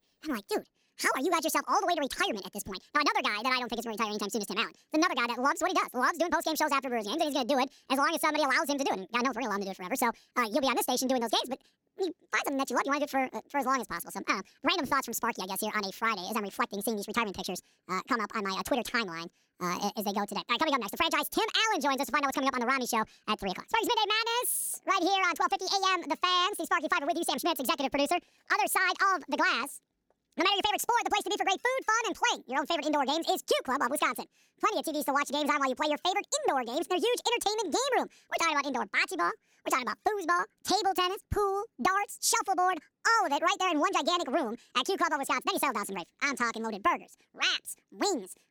I'm like, dude. How are you got yourself all the way to retirement at this point? Now another guy that I don't think is going to retire anytime soon is Tim Allen. It's another guy that loves what he does, loves doing post game shows after Brewers games, and he's going to do it as long as somebody allows him to do it. And God knows we're going to allow him to do it forever. So uh, he will be on this station doing those games. But when you find something that you love, you want to do it for uh, for as long as possible. So I don't know. Random thoughts from Sparky, I guess, here on a Friday as I'm reflecting, seeing these retirement pictures. Uh, come up on my uh, Twitter timeline uh, as they go today. All right, coming up next, the franchise Tim Allen joins us to find out what's coming up on the Rami show at 3 o'clock. Sparky's Midday Madness right here on 1250 a.m. The Fans, Steve Sparky, Fiverr with you, Sam Schmitz, executive producer. Other side of the glass. No matter your favorite sport, the place to be for great food, fun, and playing your own favorite indoor games is Q Club of Wisconsin plenty of tvs to watch games on while you play your favorite indoor games in their huge entertainment game room we're talking about indoor bocce ball we're talking about foosball table tennis pool darts shuffleboard all of it right there in one gigantic room at q club of wisconsin then he settled down some great food. i'm talking loaded burgers wraps wings